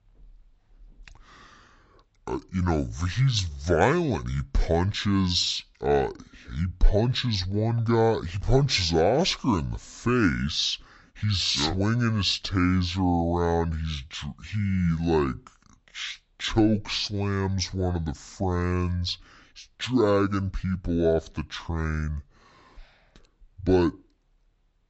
you know, he's violent. He punches, uh, he punches one guy. He punches Oscar in the face. He's yep. swinging his taser around. He's he like ch- choke slams one of the friends. He's dragging people off the train. But